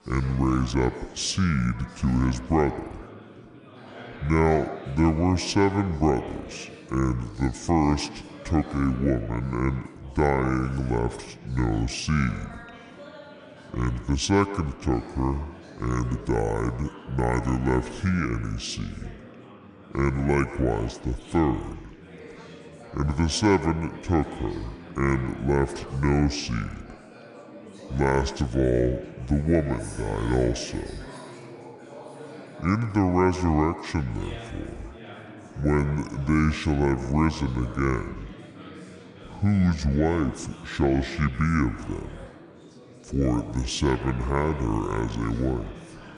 and raise up seed to his brother now there were seven brothers and the first took a woman and dying left no seed and the second took her, and died, neither left he any seed, and likewise the third. And the seven took her, and left no seed; last of all, the woman died also. In the resurrection, therefore, when they shall have risen again, whose wife shall she be of them? For the seven had her as a wife.